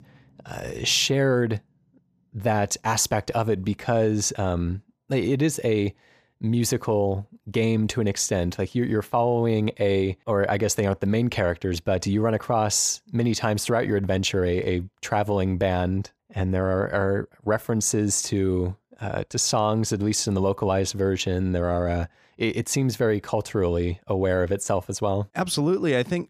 uh, shared. That aspect of it because um, it is a musical game to an extent. Like you're, you're following a, or I guess they aren't the main characters, but you run across many times throughout your adventure a, a traveling band, and there are, are references to. To songs, at least in the localized version, there are, uh, it it seems very culturally aware of itself as well. Absolutely. I think